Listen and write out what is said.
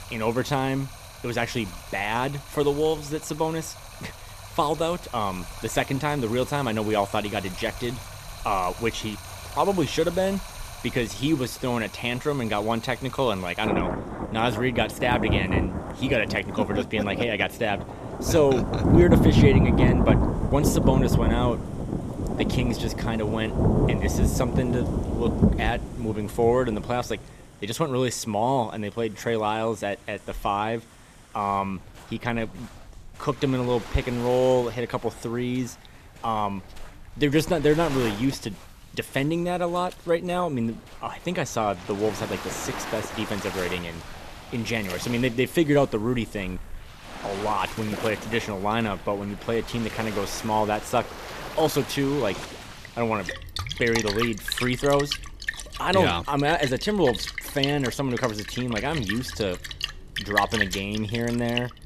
in overtime, it was actually bad for the Wolves that Sabonis fouled out um, the second time, the real time. I know we all thought he got ejected, uh, which he probably should have been because he was throwing a tantrum and got one technical, and like, I don't know. Nas Reed got stabbed again, and he got a technical for just being like, hey, I got stabbed. So weird officiating again, but once the bonus went out, the Kings just kind of went, and this is something to look at moving forward in the playoffs. Like, they just went really small, and they played Trey Lyles at, at the five. Um, he kind of cooked them in a little pick and roll, hit a couple threes. Um, they're just not, they're not really used to defending that a lot right now. I mean, the, I think I saw the Wolves had like the sixth best defensive rating in in January, So, I mean, they they figured out the Rudy thing a lot when you play a traditional lineup, but when you play a team that kind of goes small, that sucked. Also, too, like I don't want to bury the lead. Free throws, I don't. Yeah. I am as a Timberwolves fan or someone who covers a team, like I'm used to dropping a game here and there